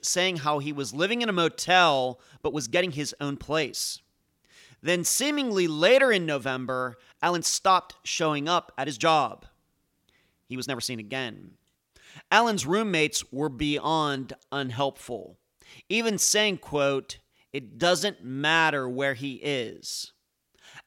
saying how he was living in a motel but was getting his own place then seemingly later in november allen stopped showing up at his job he was never seen again allen's roommates were beyond unhelpful even saying quote it doesn't matter where he is